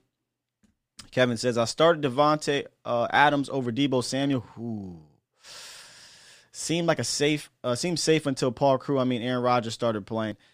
Kevin says I started Devontae, uh Adams over Debo Samuel. Ooh. Seemed like a safe, uh, seems safe until Paul Crew. I mean, Aaron Rodgers started playing.